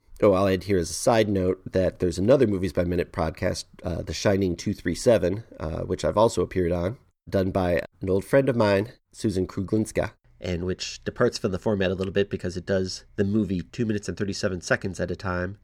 Oh, I'll add here as a side note that there's another Movies by Minute podcast, uh, The Shining 237, uh, which I've also appeared on, done by an old friend of mine, Susan Kruglinska, and which departs from the format a little bit because it does the movie 2 minutes and 37 seconds at a time